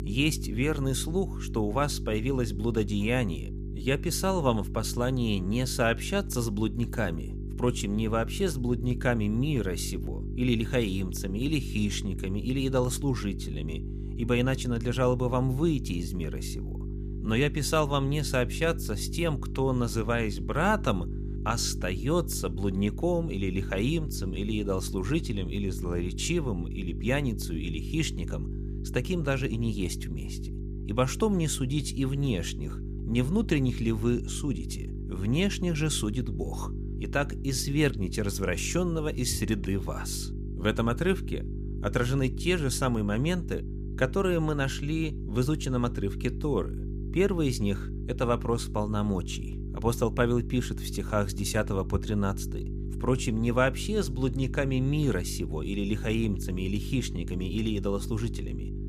«Есть верный слух, что у вас появилось блудодеяние. Я писал вам в послании не сообщаться с блудниками, впрочем, не вообще с блудниками мира сего, или лихаимцами, или хищниками, или идолослужителями, ибо иначе надлежало бы вам выйти из мира сего. Но я писал вам не сообщаться с тем, кто, называясь братом, остается блудником или лихаимцем, или идолслужителем, или злоречивым, или пьяницей, или хищником. С таким даже и не есть вместе. Ибо что мне судить и внешних? Не внутренних ли вы судите? Внешних же судит Бог. Итак, извергните развращенного из среды вас». В этом отрывке отражены те же самые моменты, которые мы нашли в изученном отрывке «Торы». Первый из них – это вопрос полномочий. Апостол Павел пишет в стихах с 10 по 13. «Впрочем, не вообще с блудниками мира сего, или лихаимцами, или хищниками, или идолослужителями,